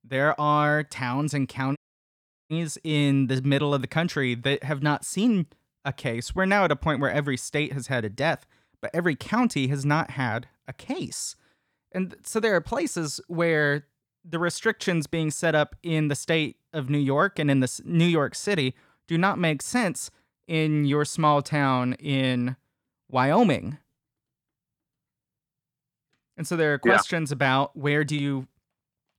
there are towns and counties in the middle of the country that have not seen a case. We're now at a point where every state has had a death, but every county has not had a case. And so there are places where the restrictions being set up in the state of New York and in the New York City do not make sense in your small town in Wyoming and so there are questions yeah. about where do you